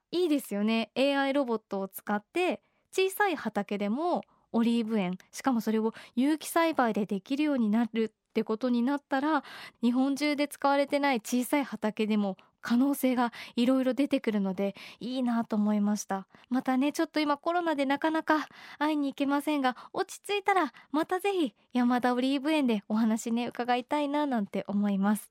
いいですよね AI ロボットを使って小さい畑でもオリーブ園しかもそれを有機栽培でできるようになるってことになったら日本中で使われてない小さい畑でも可能性がいろいろ出てくるのでいいなと思いましたまたねちょっと今コロナでなかなか会いに行けませんが落ち着いたらまたぜひ山田オリーブ園でお話ね伺いたいななんて思います